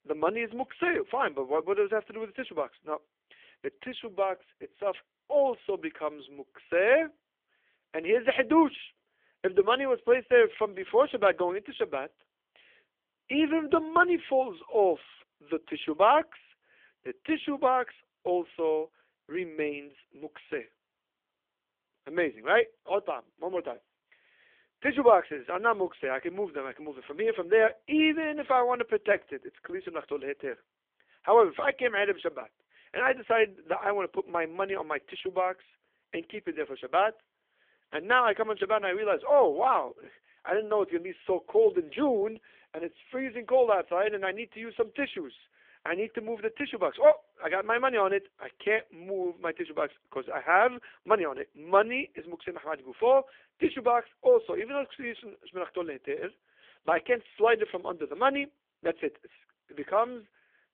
the money is mukse, fine, but what does it have to do with the tissue box? No, the tissue box itself also becomes mukse. And here's the hiddush. If the money was placed there from before Shabbat going into Shabbat, even if the money falls off the tissue box, the tissue box also remains mukse amazing right one more time tissue boxes are not mukse i can move them i can move it from here from there even if i want to protect it it's however if i came out of shabbat and i decide that i want to put my money on my tissue box and keep it there for shabbat and now I come on Shabbat and I realize, oh wow, I didn't know it's going to be so cold in June and it's freezing cold outside and I need to use some tissues. I need to move the tissue box. Oh, I got my money on it. I can't move my tissue box because I have money on it. Money is Muksim Ahmad Gufo. Tissue box also, even though but I can't slide it from under the money. That's it. It becomes